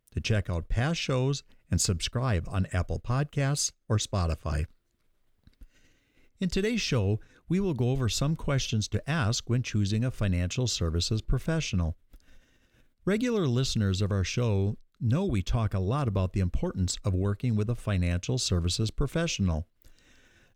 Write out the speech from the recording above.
to check out past shows and subscribe on Apple Podcasts or Spotify. In today's show, we will go over some questions to ask when choosing a financial services professional. Regular listeners of our show know we talk a lot about the importance of working with a financial services professional.